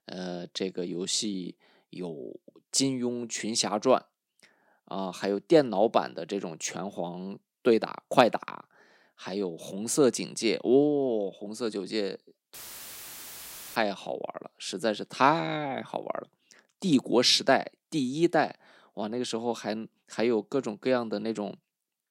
呃，这个游戏有《金庸群侠传》呃，啊，还有电脑版的这种拳皇对打、快打，还有《红色警戒》哦，《红色警戒 95, 哇》九太好玩了，实在是太好玩了，《帝国时代》第一代，哇，那个时候还还有各种各样的那种